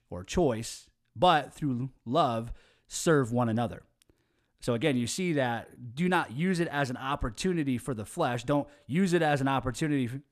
or choice, but through love Serve one another. So again, you see that do not use it as an opportunity for the flesh. Don't use it as an opportunity.